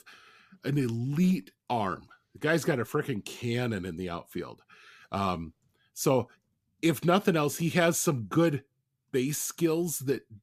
an elite arm. The guy's got a freaking cannon in the outfield. Um, so if nothing else, he has some good base skills that